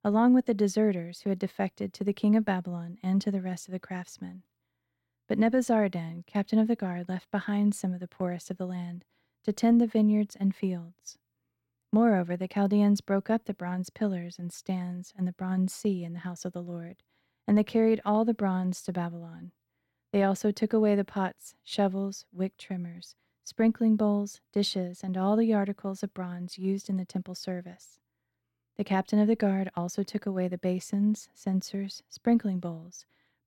Along with the deserters who had defected to the king of Babylon and to the rest of the craftsmen. But Nebuzaradan, captain of the guard, left behind some of the poorest of the land to tend the vineyards and fields. Moreover, the Chaldeans broke up the bronze pillars and stands and the bronze sea in the house of the Lord, and they carried all the bronze to Babylon. They also took away the pots, shovels, wick trimmers, sprinkling bowls, dishes, and all the articles of bronze used in the temple service. The captain of the guard also took away the basins, censers, sprinkling bowls,